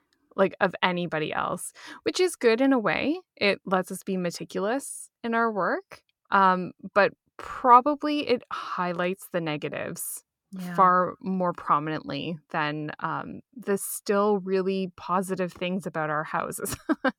like of anybody else which is good in a way it lets us be meticulous in our work um, but Probably it highlights the negatives yeah. far more prominently than um, the still really positive things about our houses